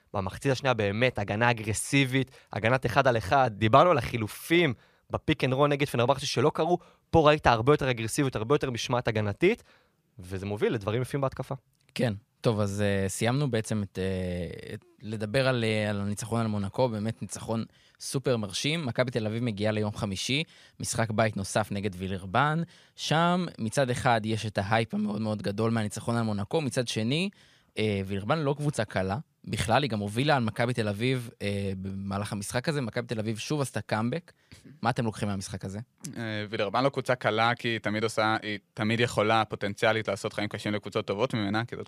במחצית השנייה באמת הגנה אגרסיבית, הגנת אחד על אחד, דיברנו על החילופים בפיק אנד רון נגד פנר ברקציה שלא קרו, פה ראית הרבה יותר אגרסיביות, הרבה יותר משמעת הגנתית, וזה מוביל לדברים יפ כן, טוב, אז uh, סיימנו בעצם את... Uh, את לדבר על, uh, על הניצחון על מונקו, באמת ניצחון סופר מרשים. מכבי תל אביב מגיעה ליום חמישי, משחק בית נוסף נגד וילרבן. שם מצד אחד יש את ההייפ המאוד מאוד גדול מהניצחון על מונקו, מצד שני, uh, וילרבן לא קבוצה קלה. בכלל, היא גם הובילה על מכבי תל אביב במהלך המשחק הזה, מכבי תל אביב שוב עשתה קאמבק. מה אתם לוקחים מהמשחק הזה? וילרבן לא קבוצה קלה, כי היא תמיד עושה, היא תמיד יכולה פוטנציאלית לעשות חיים קשים לקבוצות טובות ממנה, כי